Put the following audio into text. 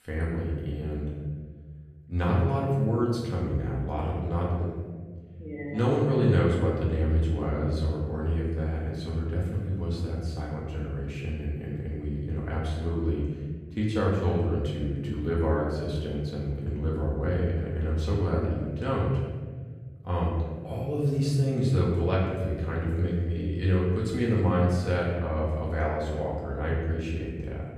family and not a lot of words coming out a lot of not yeah. No one really knows what the damage was or, or any of that. And so there definitely was that silent generation and, and, and we, you know, absolutely yeah. teach our children to to live our existence and, and live our way. And, and I'm so glad that you don't. Um, all of these things though collectively kind of make me, you know, it puts me in the mindset of, of Alice Walker and I appreciate that.